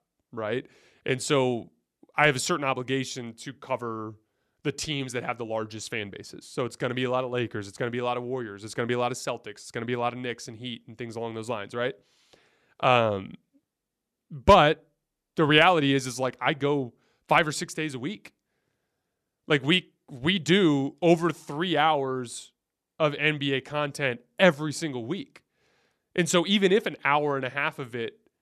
right? And so I have a certain obligation to cover the teams that have the largest fan bases. So it's going to be a lot of Lakers, it's going to be a lot of Warriors, it's going to be a lot of Celtics, it's going to be a lot of Knicks and Heat and things along those lines, right? Um but the reality is is like I go 5 or 6 days a week. Like we we do over 3 hours of nba content every single week and so even if an hour and a half of it